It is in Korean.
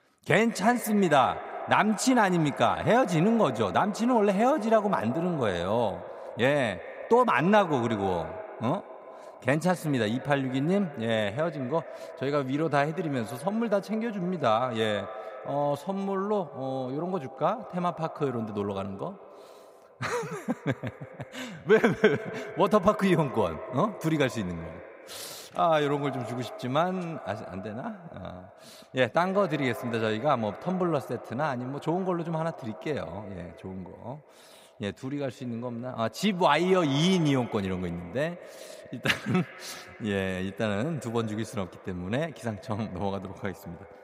괜찮습니다. 남친 아닙니까? 헤어지는 거죠. 남친은 원래 헤어지라고 만드는 거예요. 예, 또 만나고 그리고 어 괜찮습니다. 2862님 예, 헤어진 거 저희가 위로 다 해드리면서 선물 다 챙겨줍니다. 예, 어, 선물로 어, 이런 거 줄까? 테마파크 이런데 놀러 가는 거? 왜, 왜, 왜, 왜, 워터파크 이용권. 어? 둘이 갈수 있는 거. 아, 요런 걸좀 주고 싶지만, 아직 안 되나? 아, 예, 딴거 드리겠습니다. 저희가 뭐 텀블러 세트나 아니면 뭐 좋은 걸로 좀 하나 드릴게요. 예, 좋은 거. 예, 둘이 갈수 있는 거 없나? 아, 집 와이어 2인 이용권 이런 거 있는데, 일단 예, 일단은 두번 죽일 수는 없기 때문에 기상청 넘어가도록 하겠습니다.